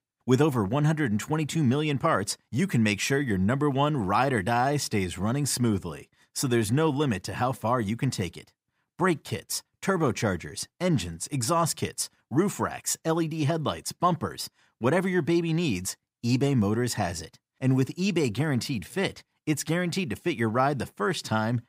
With over 122 million parts, you can make sure your number one ride or die stays running smoothly, so there's no limit to how far you can take it. Brake kits, turbochargers, engines, exhaust kits, roof racks, LED headlights, bumpers, whatever your baby needs, eBay Motors has it. And with eBay Guaranteed Fit, it's guaranteed to fit your ride the first time,